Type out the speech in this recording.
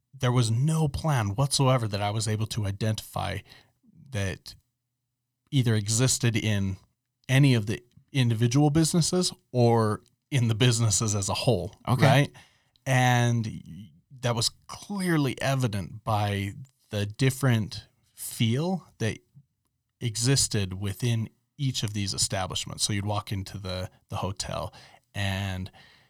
there was no plan whatsoever that I was able to identify that. Either existed in any of the individual businesses or in the businesses as a whole, okay. right? And that was clearly evident by the different feel that existed within each of these establishments. So you'd walk into the the hotel, and